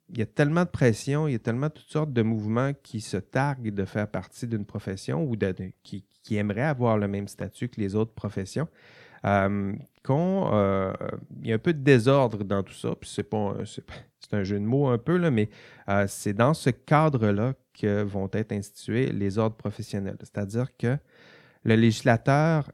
il y a tellement de pression, il y a tellement toutes sortes de mouvements qui se targuent de faire partie d'une profession ou de, qui, qui aimeraient avoir le même statut que les autres professions euh, qu'il euh, y a un peu de désordre dans tout ça. Puis c'est, pas, c'est, c'est un jeu de mots, un peu, là, mais euh, c'est dans ce cadre-là que vont être institués les ordres professionnels. C'est-à-dire que le législateur,